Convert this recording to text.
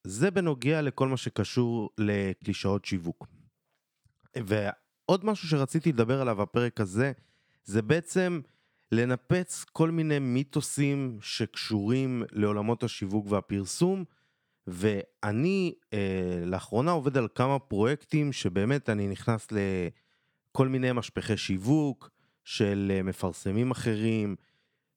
זה בנוגע לכל מה שקשור לקלישאות שיווק. ועוד משהו שרציתי לדבר עליו הפרק הזה, זה בעצם לנפץ כל מיני מיתוסים שקשורים לעולמות השיווק והפרסום, ואני אה, לאחרונה עובד על כמה פרויקטים שבאמת אני נכנס לכל מיני משפחי שיווק של מפרסמים אחרים,